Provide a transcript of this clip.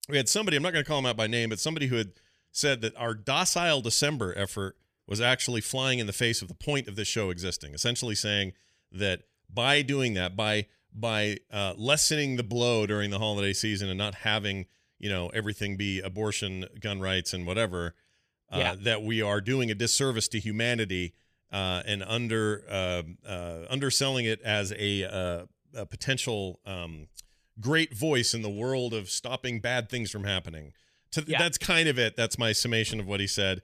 We had somebody, I'm not going to call him out by name, but somebody who had said that our docile December effort was actually flying in the face of the point of this show existing. Essentially, saying that by doing that, by by uh, lessening the blow during the holiday season and not having you know everything be abortion, gun rights, and whatever, uh, yeah. that we are doing a disservice to humanity uh, and under uh, uh, underselling it as a, uh, a potential. Um, Great voice in the world of stopping bad things from happening to th- yeah. that's kind of it. That's my summation of what he said.